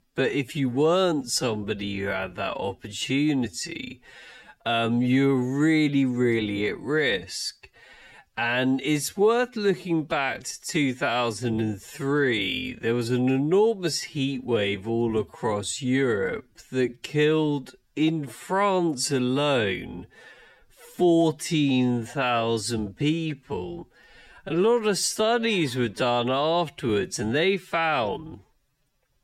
But if you weren't somebody who had that opportunity, um, you were really, really at risk. And it's worth looking back to 2003. There was an enormous heat wave all across Europe that killed, in France alone, 14,000 people. A lot of studies were done afterwards, and they found